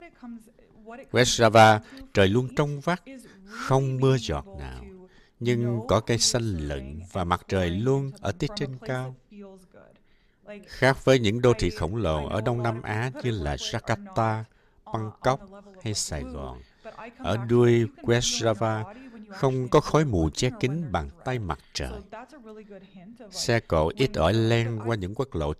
West Java, trời luôn trong vắt, không mưa giọt nào. Nhưng có cây xanh lựng và mặt trời luôn ở tiết trên cao. Khác với những đô thị khổng lồ ở Đông Nam Á như là Jakarta, Bangkok hay Sài Gòn, ở đuôi West Java không có khói mù che kín bằng tay mặt trời. Xe cộ ít ỏi len qua những quốc lộ